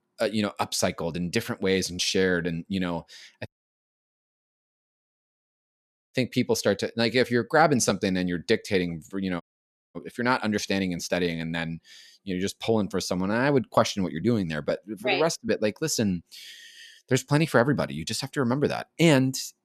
uh, you know upcycled in different ways and shared and you know i think people start to like if you're grabbing something and you're dictating for, you know if you're not understanding and studying and then you know, just pulling for someone and i would question what you're doing there but for right. the rest of it like listen there's plenty for everybody you just have to remember that and